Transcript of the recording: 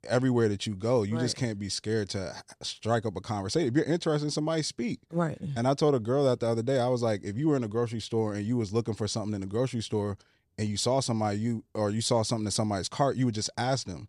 everywhere that you go you right. just can't be scared to strike up a conversation if you're interested in somebody speak right and i told a girl that the other day i was like if you were in a grocery store and you was looking for something in the grocery store and you saw somebody you or you saw something in somebody's cart you would just ask them